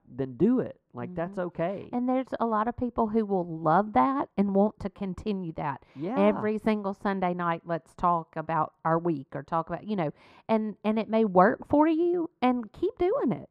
then do it. Like mm-hmm. that's okay. And there's a lot of people who will love that and want to continue that. Yeah. Every single Sunday night, let's talk about our week or talk about you know, and and it may work for you and keep doing it.